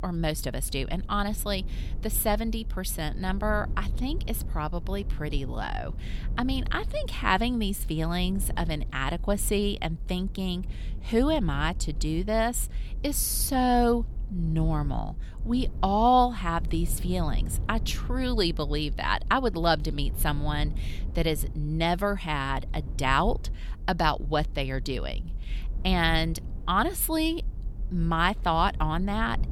or most of us do and honestly the 70% number i think is probably pretty low i mean i think having these feelings of inadequacy and thinking who am i to do this is so normal we all have these feelings i truly believe that i would love to meet someone that has never had a doubt about what they are doing and honestly my thought on that